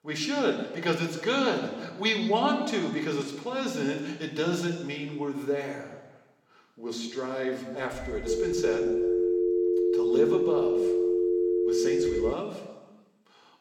We should because it's good. We want to because it's pleasant. It doesn't mean we're there. We'll strive after it. It's been said to live above with saints we love